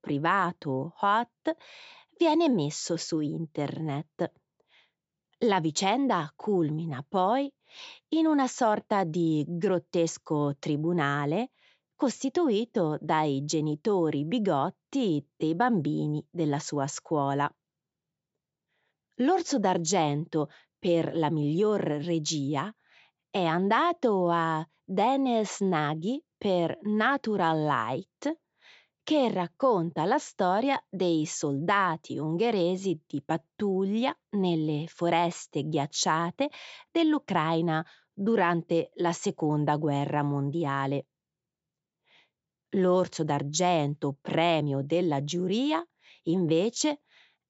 privato hot viene messo su internet. La vicenda culmina poi in una sorta di grottesco tribunale Costituito dai genitori bigotti dei bambini della sua scuola. L'Orso d'argento per la miglior regia è andato a Denis Nagy per Natural Light, che racconta la storia dei soldati ungheresi di pattuglia nelle foreste ghiacciate dell'Ucraina durante la Seconda Guerra Mondiale. L'orso d'argento premio della giuria, invece,